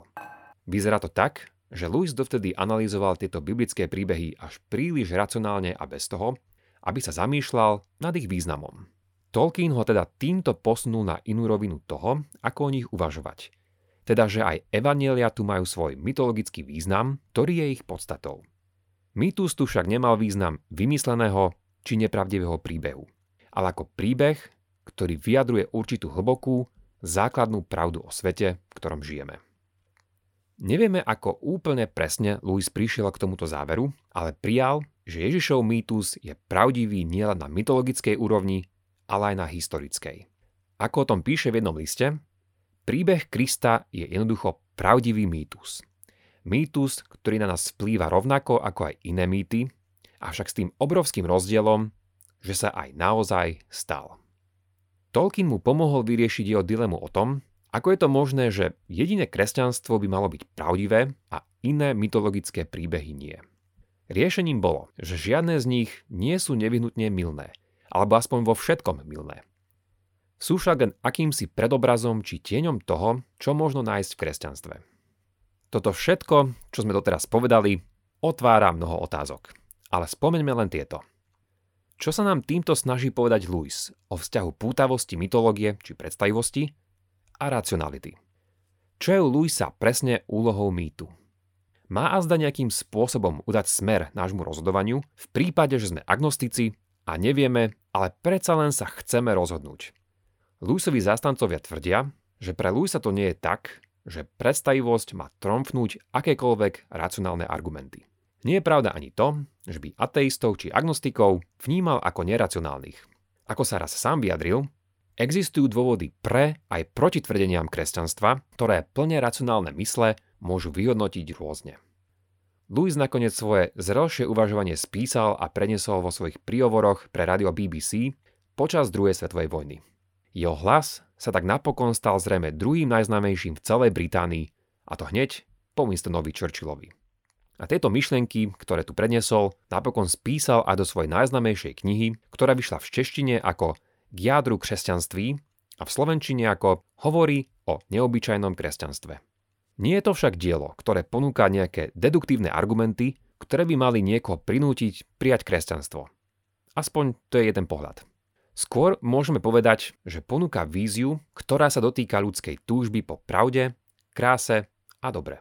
Vyzerá to tak, že Louis dovtedy analyzoval tieto biblické príbehy až príliš racionálne a bez toho, aby sa zamýšľal nad ich významom. Tolkien ho teda týmto posunul na inú rovinu toho, ako o nich uvažovať. Teda, že aj evanelia tu majú svoj mytologický význam, ktorý je ich podstatou. Mýtus tu však nemal význam vymysleného či nepravdivého príbehu, ale ako príbeh, ktorý vyjadruje určitú hlbokú, základnú pravdu o svete, v ktorom žijeme. Nevieme, ako úplne presne Louis prišiel k tomuto záveru, ale prijal, že Ježišov mýtus je pravdivý nielen na mytologickej úrovni, ale aj na historickej. Ako o tom píše v jednom liste: Príbeh Krista je jednoducho pravdivý mýtus. Mýtus, ktorý na nás splýva rovnako ako aj iné mýty, avšak s tým obrovským rozdielom, že sa aj naozaj stal. Tolkien mu pomohol vyriešiť jeho dilemu o tom, ako je to možné, že jediné kresťanstvo by malo byť pravdivé a iné mytologické príbehy nie? Riešením bolo, že žiadne z nich nie sú nevyhnutne milné, alebo aspoň vo všetkom milné. Sú však len akýmsi predobrazom či tieňom toho, čo možno nájsť v kresťanstve. Toto všetko, čo sme doteraz povedali, otvára mnoho otázok. Ale spomeňme len tieto. Čo sa nám týmto snaží povedať Louis o vzťahu pútavosti, mytológie či predstavivosti a racionality. Čo je u Luisa presne úlohou mýtu? Má azda nejakým spôsobom udať smer nášmu rozhodovaniu v prípade, že sme agnostici a nevieme, ale predsa len sa chceme rozhodnúť. Luisovi zástancovia tvrdia, že pre Luisa to nie je tak, že predstavivosť má tromfnúť akékoľvek racionálne argumenty. Nie je pravda ani to, že by ateistov či agnostikov vnímal ako neracionálnych. Ako sa raz sám vyjadril, existujú dôvody pre aj proti tvrdeniam kresťanstva, ktoré plne racionálne mysle môžu vyhodnotiť rôzne. Louis nakoniec svoje zrelšie uvažovanie spísal a prenesol vo svojich príhovoroch pre radio BBC počas druhej svetovej vojny. Jeho hlas sa tak napokon stal zrejme druhým najznámejším v celej Británii, a to hneď po Winstonovi Churchillovi. A tieto myšlenky, ktoré tu prednesol, napokon spísal aj do svojej najznamejšej knihy, ktorá vyšla v češtine ako k jádru kresťanství a v Slovenčine ako hovorí o neobyčajnom kresťanstve. Nie je to však dielo, ktoré ponúka nejaké deduktívne argumenty, ktoré by mali niekoho prinútiť prijať kresťanstvo. Aspoň to je jeden pohľad. Skôr môžeme povedať, že ponúka víziu, ktorá sa dotýka ľudskej túžby po pravde, kráse a dobre.